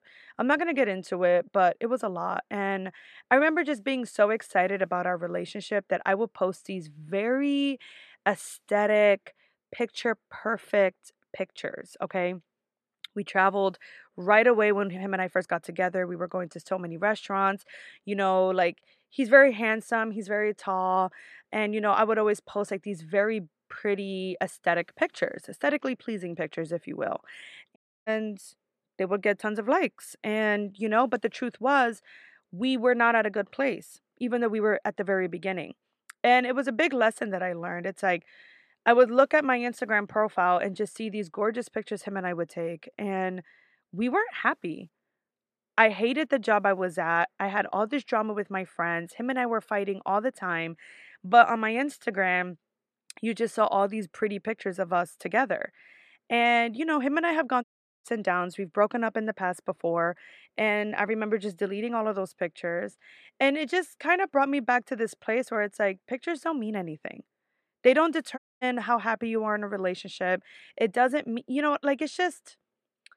I'm not going to get into it, but it was a lot. And I remember just being so excited about our relationship that I would post these very, Aesthetic, picture perfect pictures. Okay. We traveled right away when him and I first got together. We were going to so many restaurants. You know, like he's very handsome, he's very tall. And, you know, I would always post like these very pretty aesthetic pictures, aesthetically pleasing pictures, if you will. And they would get tons of likes. And, you know, but the truth was, we were not at a good place, even though we were at the very beginning. And it was a big lesson that I learned. It's like I would look at my Instagram profile and just see these gorgeous pictures him and I would take, and we weren't happy. I hated the job I was at. I had all this drama with my friends. Him and I were fighting all the time. But on my Instagram, you just saw all these pretty pictures of us together. And, you know, him and I have gone ups and downs. We've broken up in the past before. And I remember just deleting all of those pictures. And it just kind of brought me back to this place where it's like pictures don't mean anything. They don't determine how happy you are in a relationship. It doesn't, mean, you know, like it's just,